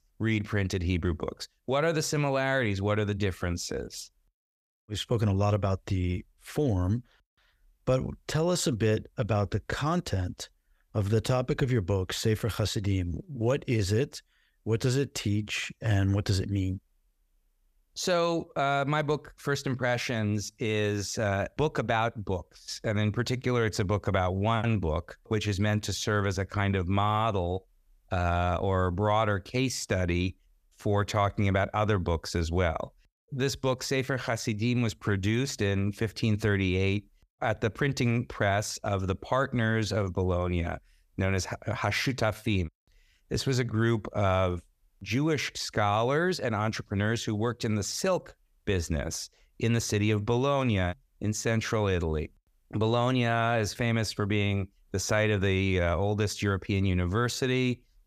read printed Hebrew books. What are the similarities? What are the differences? We've spoken a lot about the form, but tell us a bit about the content of the topic of your book, Sefer Hasidim. What is it? What does it teach? And what does it mean? So, uh, my book, First Impressions, is a book about books. And in particular, it's a book about one book, which is meant to serve as a kind of model uh, or a broader case study for talking about other books as well. This book, Sefer Hasidim, was produced in 1538 at the printing press of the Partners of Bologna, known as Hashutafim. This was a group of Jewish scholars and entrepreneurs who worked in the silk business in the city of Bologna in central Italy. Bologna is famous for being the site of the uh, oldest European university.